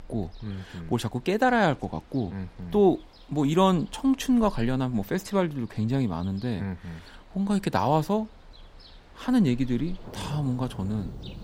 음, 음. 뭘 자꾸 깨달아야 할것 같고, 음, 음. 또뭐 이런 청춘과 관련한 뭐 페스티벌들도 굉장히 많은데, 음, 음. 뭔가 이렇게 나와서 하는 얘기들이 다 뭔가 저는